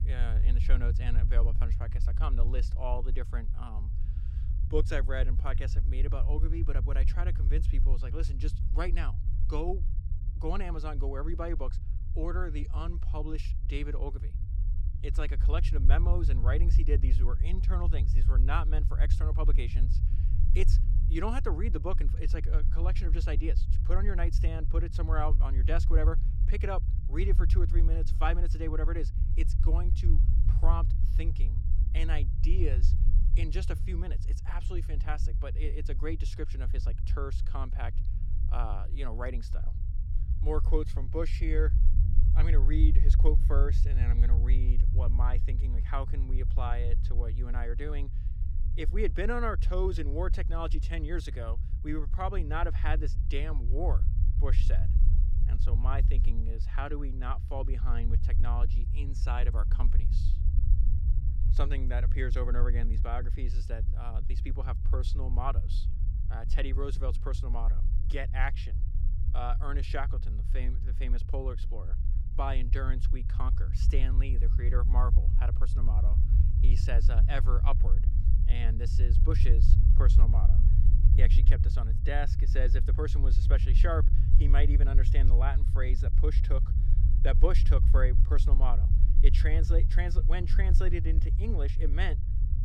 in the show notes and available at punishpodcast.com to list all the different um, books I've read and podcasts I've made about Ogilvy. But what I try to convince people is like, listen, just right now, go, go on Amazon, go wherever you buy your books order the unpublished david ogilvy it's like a collection of memos and writings he did these were internal things these were not meant for external publications it's you don't have to read the book and it's like a collection of just ideas you put it on your nightstand put it somewhere out on your desk whatever pick it up read it for two or three minutes five minutes a day whatever it is it's going to prompt thinking and ideas in just a few minutes it's absolutely fantastic but it's a great description of his like terse compact uh, you know writing style more quotes from bush here i'm going to read his quote first and then i'm going to read what my thinking like how can we apply it to what you and i are doing if we had been on our toes in war technology 10 years ago we would probably not have had this damn war bush said and so my thinking is how do we not fall behind with technology inside of our companies something that appears over and over again in these biographies is that uh, these people have personal mottoes uh, teddy roosevelt's personal motto get action uh, ernest shackleton the, fam- the famous polar explorer by endurance, we conquer. Stan Lee, the creator of Marvel, had a personal motto. He says, uh, Ever Upward. And this is Bush's personal motto. He actually kept this on his desk. It says, If the person was especially sharp, he might even understand the Latin phrase that Bush took, that Bush took for a personal motto. It translate transla- When translated into English, it meant,